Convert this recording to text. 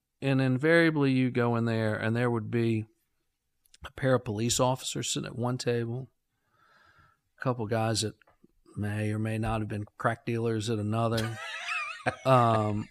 and invariably you go in there, and there would be a pair of police officers sitting at one table, a couple guys that may or may not have been crack dealers at another. Um,